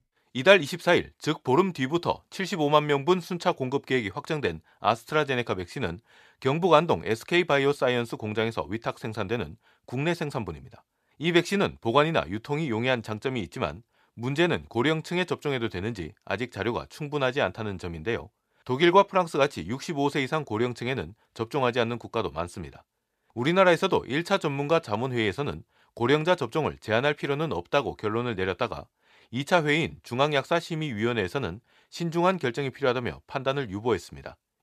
이달 24일, 즉, 보름 뒤부터 75만 명분 순차 공급 계획이 확정된 아스트라제네카 백신은 경북 안동 SK바이오사이언스 공장에서 위탁 생산되는 국내 생산분입니다. 이 백신은 보관이나 유통이 용이한 장점이 있지만 문제는 고령층에 접종해도 되는지 아직 자료가 충분하지 않다는 점인데요. 독일과 프랑스 같이 65세 이상 고령층에는 접종하지 않는 국가도 많습니다. 우리나라에서도 1차 전문가 자문회의에서는 고령자 접종을 제한할 필요는 없다고 결론을 내렸다가 2차 회의인 중앙약사심의위원회에서는 신중한 결정이 필요하다며 판단을 유보했습니다.